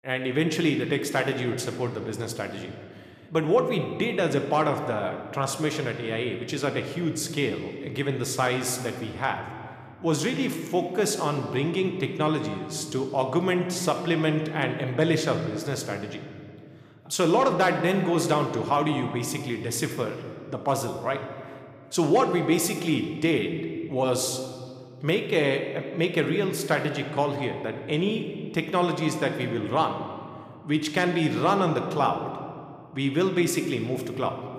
And eventually the tech strategy would support the business strategy. But what we did as a part of the transmission at AIA, which is at a huge scale given the size that we have, was really focus on bringing technologies to augment supplement and embellish our business strategy so a lot of that then goes down to how do you basically decipher the puzzle right so what we basically did was make a make a real strategic call here that any technologies that we will run which can be run on the cloud we will basically move to cloud